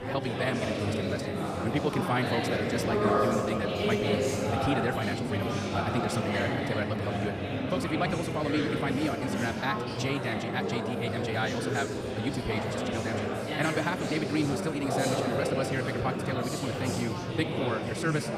helping them get into real estate investing. When people can find folks that are just like them doing the thing that might be. The key to their financial freedom, uh, I think there's something there, and, and Taylor, I'd love to help you do it, folks. If you'd like to also follow me, you can find me on Instagram at jdamji at j d a m j i. I also have a YouTube page. It's just Jamil Damji, and on behalf of David Green, who is still eating a sandwich, and the rest of us here at Bigger Pockets, Taylor, we just want to thank you. Thank you for your service.